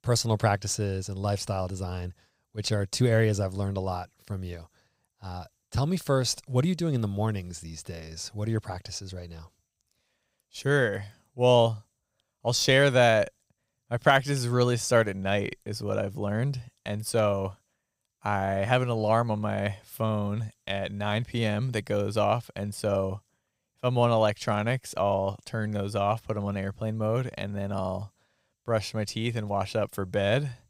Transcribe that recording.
personal practices and lifestyle design, which are two areas I've learned a lot from you. Uh, tell me first, what are you doing in the mornings these days? What are your practices right now? Sure. Well, I'll share that my practices really start at night, is what I've learned. And so I have an alarm on my phone at 9 p.m. that goes off. And so if I'm on electronics, I'll turn those off, put them on airplane mode, and then I'll brush my teeth and wash up for bed.